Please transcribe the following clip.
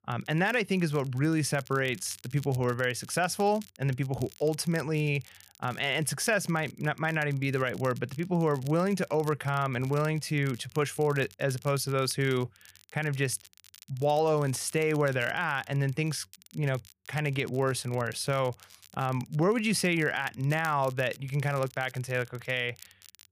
Um And that, I think, is what really separates the people who are very successful and the people who ultimately, um, and success might not, might not even be the right word, but the people who are willing to overcome and willing to to push forward, as opposed to those who kind of just wallow and stay where they're at, and then things you know kind of get worse and worse. So, um, where would you say you're at now that you can kind of look back and say like, okay,